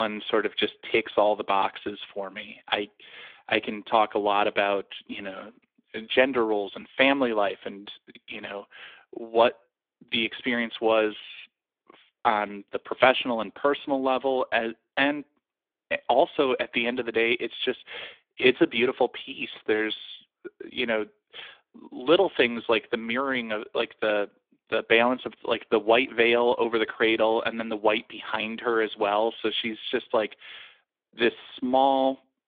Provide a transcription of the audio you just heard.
sort of just ticks all the boxes for me i i can talk a lot about you know gender roles and family life and you know what the experience was on the professional and personal level and and also at the end of the day it's just it's a beautiful piece there's you know little things like the mirroring of like the the balance of like the white veil over the cradle and then the white behind her as well. So she's just like this small